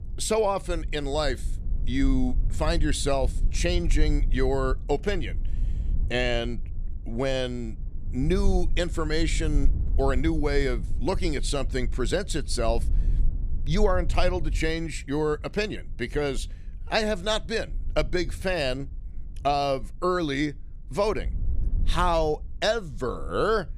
so often in life, you find yourself changing your opinion. And when new information or a new way of looking at something presents itself, you are entitled to change your opinion because I have not been a big fan of early voting. However,